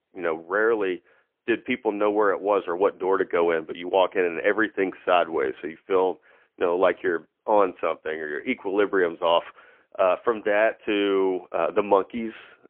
you know rarely did people know where it was or what door to go in but you walk in and everything's sideways so you feel you know like you're on something or your equilibrium's off uh, from that to uh, the monkeys, uh,